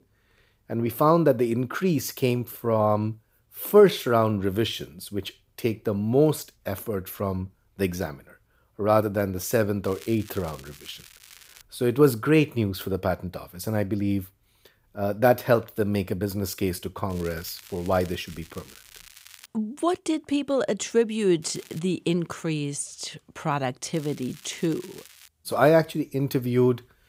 And we found that the increase came from first round revisions, which take the most effort from the examiner rather than the seventh or eighth round revision so it was great news for the patent office and i believe uh, that helped them make a business case to congress for why they should be permanent what did people attribute the increased productivity to so i actually interviewed